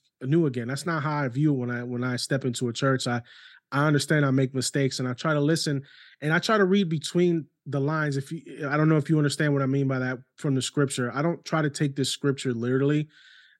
new again that's not how i view it when i when i step into a church i i understand i make mistakes and i try to listen and i try to read between the lines, if you I don't know if you understand what I mean by that from the scripture. I don't try to take this scripture literally.